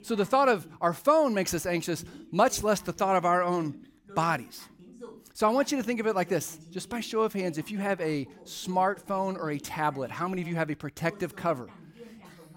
So, the thought of our phone makes us anxious, much less the thought of our own bodies. So, I want you to think of it like this just by show of hands, if you have a smartphone or a tablet, how many of you have a protective cover?